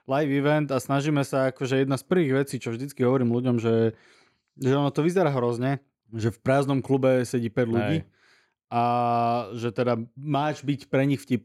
live event a snažíme sa akože jedna z prvých vecí, čo vždycky hovorím ľuďom, že, že ono to vyzerá hrozne, že v prázdnom klube sedí 5 ľudí. Aj a že teda máš byť pre nich